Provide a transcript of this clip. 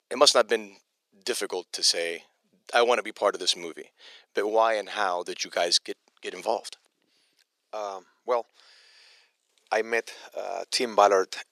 it must not have been difficult to say, I want to be part of this movie. But why and how did you guys get get involved? Um, well. I met uh, Tim Ballard